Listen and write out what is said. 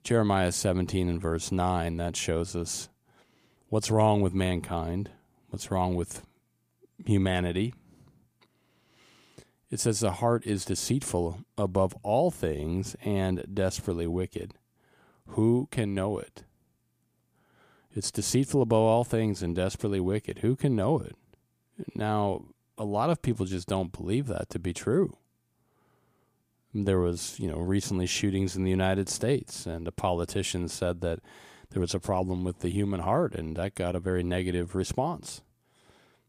jeremiah 17 and verse 9 that shows us what's wrong with mankind what's wrong with humanity it says the heart is deceitful above all things and desperately wicked who can know it it's deceitful above all things and desperately wicked. who can know it? now, a lot of people just don't believe that to be true. there was, you know, recently shootings in the united states, and a politician said that there was a problem with the human heart, and that got a very negative response.